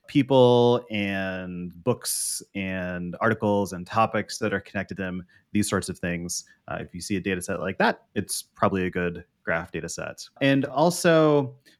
people and books and articles and topics that are connected to them, these sorts of things. Uh, if you see a data set like that, it's probably a good graph data set. And also,